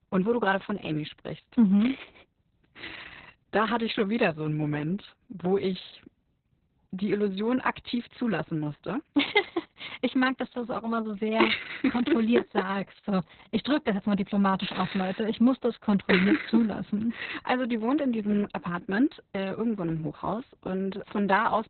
Und wo du gerade von Amy sprichst, mhm. da hatte ich schon wieder so einen Moment, wo ich die Illusion aktiv zulassen musste. Ich mag, dass du das auch immer so sehr kontrolliert sagst. So, ich drücke das jetzt mal diplomatisch aus, Leute. Ich muss das kontrolliert zulassen. Also, die wohnt in diesem Apartment, äh, irgendwo in einem Hochhaus. Und von da aus